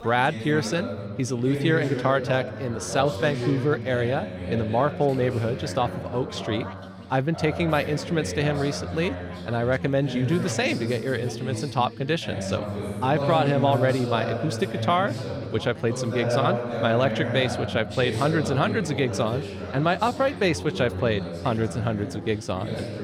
Brad Pearson. He's a luthier and guitar tech in the South Vancouver area in the Marpole neighborhood, just off of Oak Street. I've been taking my instruments to him recently. And I recommend you do the same to get your instruments in top condition. So, I've brought him already my acoustic guitar, which I've played some gigs on, my electric bass, which I've played hundreds and hundreds of gigs on, and my upright bass, which I've played hundreds and hundreds of gigs on. And